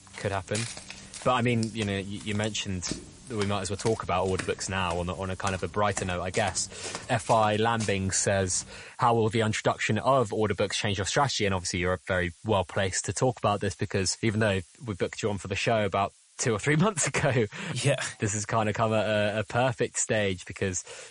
could happen. But I mean, you know, you mentioned that we might as well talk about order books now on a, on a kind of a brighter note. I guess Fi Lambing says, "How will the introduction of order books change your strategy?" And obviously, you're a very well placed to talk about this because even though we booked you on for the show about two or three months ago, yeah, this has kind of come at a, a perfect stage because